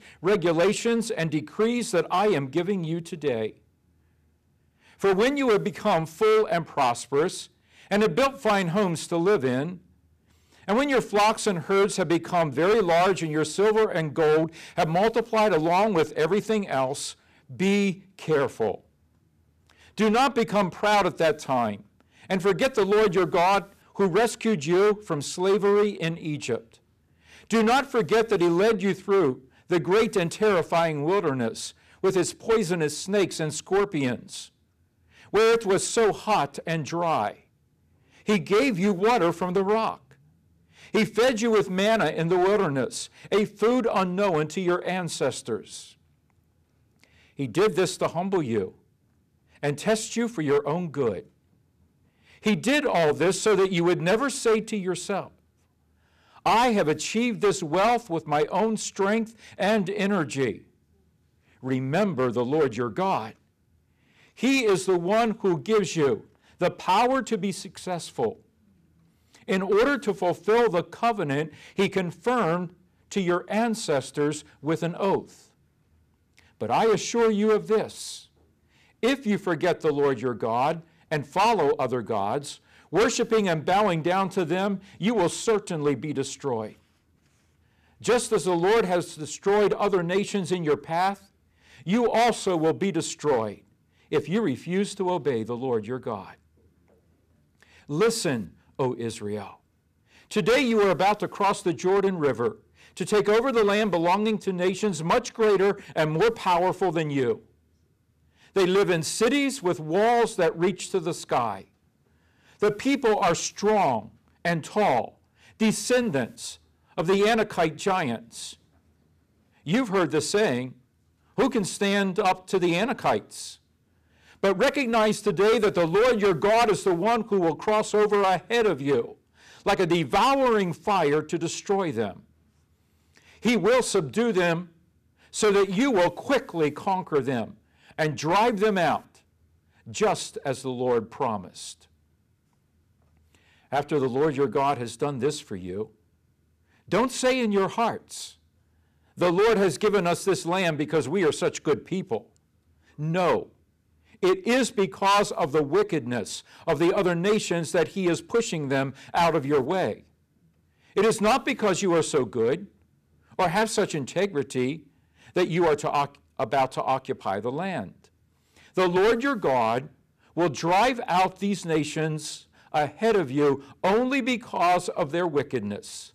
regulations, and decrees that I am giving you today. For when you have become full and prosperous and have built fine homes to live in, and when your flocks and herds have become very large and your silver and gold have multiplied along with everything else, be careful. Do not become proud at that time and forget the Lord your God. Who rescued you from slavery in Egypt? Do not forget that he led you through the great and terrifying wilderness with its poisonous snakes and scorpions, where it was so hot and dry. He gave you water from the rock, he fed you with manna in the wilderness, a food unknown to your ancestors. He did this to humble you and test you for your own good. He did all this so that you would never say to yourself, I have achieved this wealth with my own strength and energy. Remember the Lord your God. He is the one who gives you the power to be successful in order to fulfill the covenant he confirmed to your ancestors with an oath. But I assure you of this if you forget the Lord your God, And follow other gods, worshiping and bowing down to them, you will certainly be destroyed. Just as the Lord has destroyed other nations in your path, you also will be destroyed if you refuse to obey the Lord your God. Listen, O Israel. Today you are about to cross the Jordan River to take over the land belonging to nations much greater and more powerful than you. They live in cities with walls that reach to the sky. The people are strong and tall, descendants of the Anakite giants. You've heard the saying, Who can stand up to the Anakites? But recognize today that the Lord your God is the one who will cross over ahead of you like a devouring fire to destroy them. He will subdue them so that you will quickly conquer them. And drive them out, just as the Lord promised. After the Lord your God has done this for you, don't say in your hearts, The Lord has given us this land because we are such good people. No, it is because of the wickedness of the other nations that He is pushing them out of your way. It is not because you are so good or have such integrity that you are to occupy about to occupy the land the lord your god will drive out these nations ahead of you only because of their wickedness